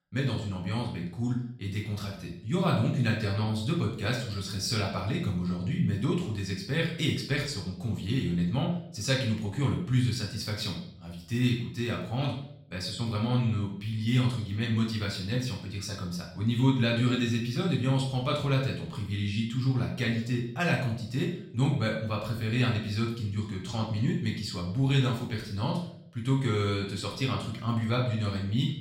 mais dans une ambiance ben, cool et décontractée. Il y aura donc une alternance de podcasts où je serai seul à parler, comme aujourd'hui, mais d'autres où des experts et expertes seront conviés, et honnêtement, c'est ça qui nous procure le plus de satisfaction. Inviter, écouter, apprendre. Ben, ce sont vraiment nos piliers, entre guillemets, motivationnels, si on peut dire ça comme ça. Au niveau de la durée des épisodes, eh bien, on se prend pas trop la tête. On privilégie toujours la qualité à la quantité. Donc, ben, on va préférer un épisode qui ne dure que 30 minutes, mais qui soit bourré d'infos pertinentes plutôt que te sortir un truc imbuvable d'une heure et demie,